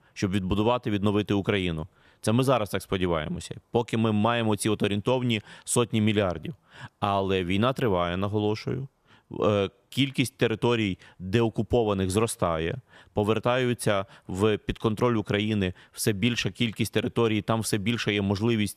щоб відбудувати, відновити Україну. Це ми зараз так сподіваємося, поки ми маємо ці от орієнтовні сотні мільярдів. Але війна триває, наголошую, кількість територій деокупованих зростає. Повертаються в під контроль України все більша кількість територій, там все більше є